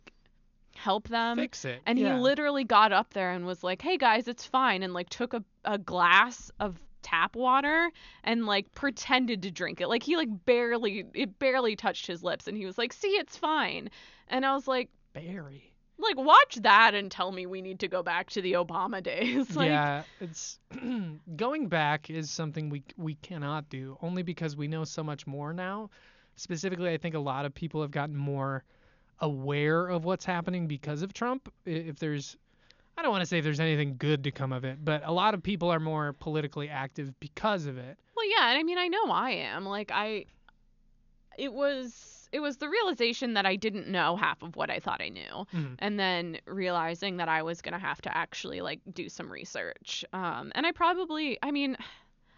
help them. Fix it. And yeah. he literally got up there and was like, Hey guys, it's fine, and like took a, a glass of tap water and like pretended to drink it. Like he like barely it barely touched his lips and he was like, See, it's fine. And I was like Barry. Like watch that and tell me we need to go back to the Obama days. like, yeah it's going back is something we we cannot do only because we know so much more now specifically, I think a lot of people have gotten more aware of what's happening because of Trump if there's I don't want to say if there's anything good to come of it, but a lot of people are more politically active because of it well, yeah, and I mean I know I am like I it was it was the realization that I didn't know half of what I thought I knew, mm-hmm. and then realizing that I was gonna have to actually like do some research. Um, and I probably, I mean,